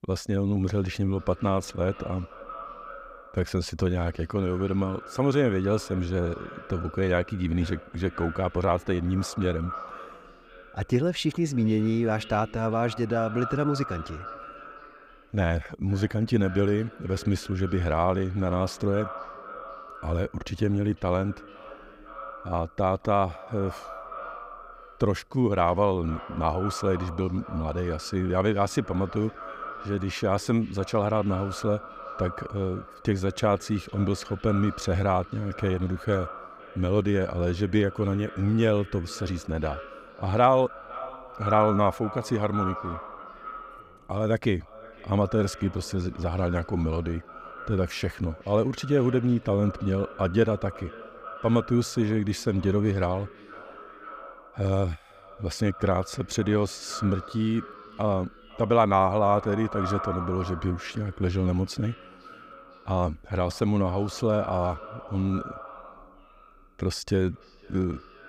vlastně on umřel, když mě bylo 15 let, a tak jsem si to nějak jako neuvědomil. Samozřejmě věděl jsem, že to oko je nějaký divný, že, že kouká pořád jedním směrem. A tyhle všichni zmínění, váš táta, váš děda, byli teda muzikanti? Ne, muzikanti nebyli, ve smyslu, že by hráli na nástroje, ale určitě měli talent. A táta trošku hrával na housle, když byl mladý. asi. Já, by, já si pamatuju, že když já jsem začal hrát na housle, tak v těch začátcích on byl schopen mi přehrát nějaké jednoduché melodie, ale že by jako na ně uměl, to se říct nedá a hrál, hrál, na foukací harmoniku. Ale taky amatérský, prostě zahrál nějakou melodii. To je tak všechno. Ale určitě je hudební talent měl a děda taky. Pamatuju si, že když jsem dědovi hrál, eh, vlastně krátce před jeho smrtí, a ta byla náhlá tedy, takže to nebylo, že by už nějak ležel nemocný. A hrál jsem mu na housle a on prostě